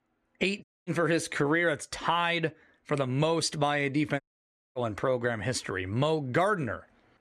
18 for his career. It's tied for the most by a defensive tackle in program history. Mo Gardner